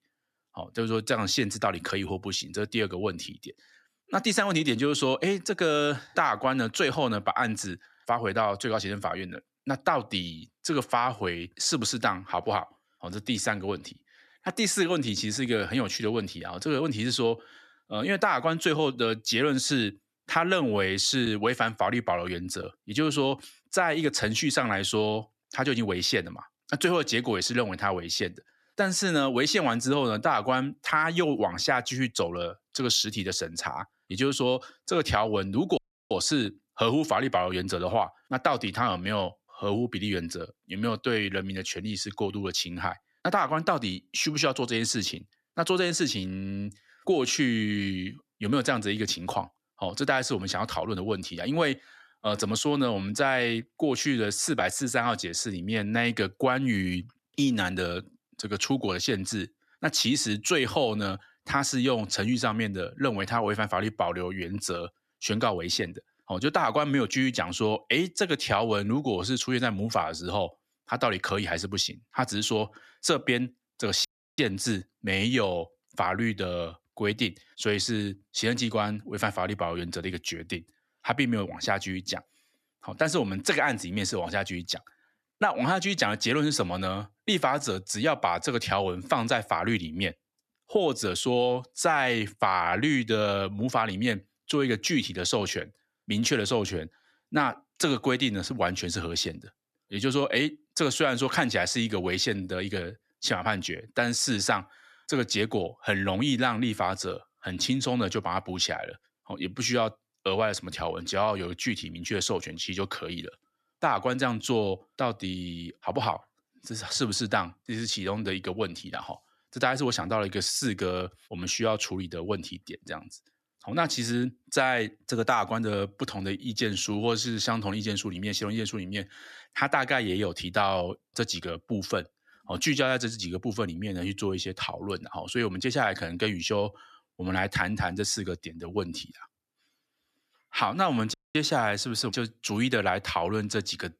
？好、哦，就是说这样的限制到底可以或不行？这是第二个问题点。那第三个问题点就是说，哎，这个大官呢，最后呢把案子发回到最高行政法院的，那到底这个发回适不适当？好不好？这是第三个问题，那第四个问题其实是一个很有趣的问题啊。这个问题是说，呃，因为大法官最后的结论是他认为是违反法律保留原则，也就是说，在一个程序上来说，他就已经违宪了嘛。那最后的结果也是认为它违宪的。但是呢，违宪完之后呢，大法官他又往下继续走了这个实体的审查，也就是说，这个条文如果是合乎法律保留原则的话，那到底它有没有合乎比例原则，有没有对人民的权利是过度的侵害？那大法官到底需不需要做这件事情？那做这件事情过去有没有这样子一个情况？哦，这大概是我们想要讨论的问题啊。因为呃，怎么说呢？我们在过去的四百四十三号解释里面，那一个关于一男的这个出国的限制，那其实最后呢，他是用程序上面的认为他违反法律保留原则，宣告违宪的。哦，就大法官没有继续讲说，诶，这个条文如果是出现在母法的时候。他到底可以还是不行？他只是说这边这个限制没有法律的规定，所以是行政机关违反法律保护原则的一个决定。他并没有往下继续讲。好，但是我们这个案子里面是往下继续讲。那往下继续讲的结论是什么呢？立法者只要把这个条文放在法律里面，或者说在法律的母法里面做一个具体的授权、明确的授权，那这个规定呢是完全是合宪的。也就是说，哎。这个虽然说看起来是一个违宪的一个宪法判决，但事实上这个结果很容易让立法者很轻松的就把它补起来了，哦，也不需要额外的什么条文，只要有具体明确的授权其实就可以了。大法官这样做到底好不好？这是适不适当？这是其中的一个问题，然后这大概是我想到了一个四个我们需要处理的问题点这样子。好，那其实在这个大观的不同的意见书，或者是相同意见书里面，其中意见书里面，它大概也有提到这几个部分。好，聚焦在这几个部分里面呢，去做一些讨论。好，所以我们接下来可能跟宇修，我们来谈谈这四个点的问题好，那我们接下来是不是就逐一的来讨论这几个